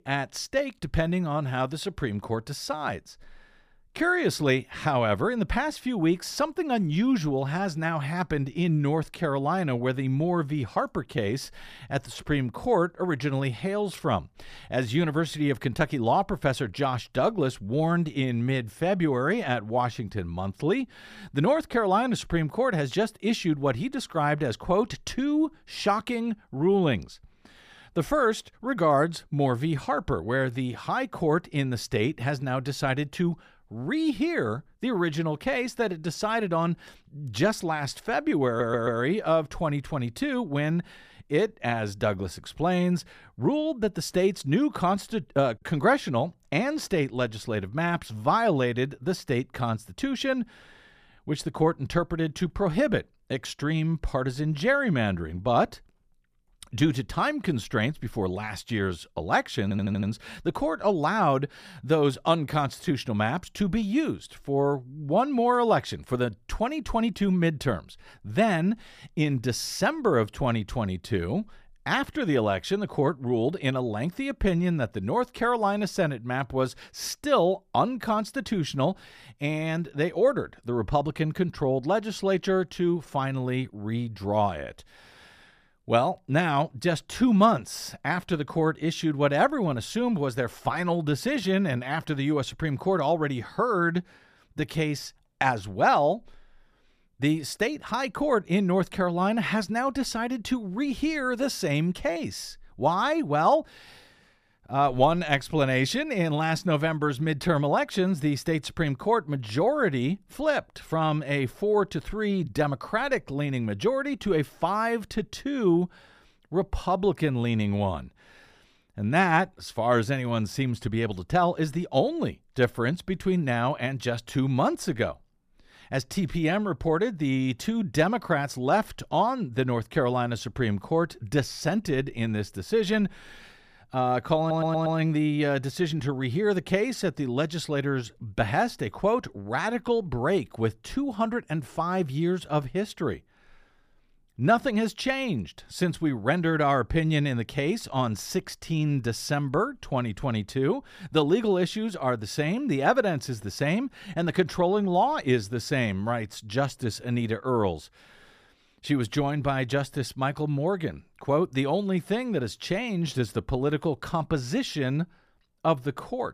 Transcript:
at stake depending on how the Supreme Court decides. Curiously, however, in the past few weeks, something unusual has now happened in North Carolina, where the Moore v. Harper case at the Supreme Court originally hails from. As University of Kentucky law professor Josh Douglas warned in mid February at Washington Monthly, the North Carolina Supreme Court has just issued what he described as, quote, two shocking rulings. The first regards Moore v. Harper, where the high court in the state has now decided to rehear the original case that it decided on just last february of 2022 when it as douglas explains ruled that the state's new consti- uh, congressional and state legislative maps violated the state constitution which the court interpreted to prohibit extreme partisan gerrymandering but Due to time constraints before last year's elections, the court allowed those unconstitutional maps to be used for one more election for the 2022 midterms. Then, in December of 2022, after the election, the court ruled in a lengthy opinion that the North Carolina Senate map was still unconstitutional, and they ordered the Republican controlled legislature to finally redraw it. Well, now, just two months after the court issued what everyone assumed was their final decision, and after the U.S. Supreme Court already heard the case as well, the state high court in North Carolina has now decided to rehear the same case. Why? Well, uh, one explanation in last november's midterm elections the state supreme court majority flipped from a four to three democratic leaning majority to a five to two republican leaning one and that as far as anyone seems to be able to tell is the only difference between now and just two months ago as tpm reported the two democrats left on the north carolina supreme court dissented in this decision uh, calling the uh, decision to rehear the case at the legislator's behest a quote, radical break with 205 years of history. Nothing has changed since we rendered our opinion in the case on 16 December 2022. The legal issues are the same, the evidence is the same, and the controlling law is the same, writes Justice Anita Earls. She was joined by Justice Michael Morgan. "Quote, the only thing that has changed is the political composition of the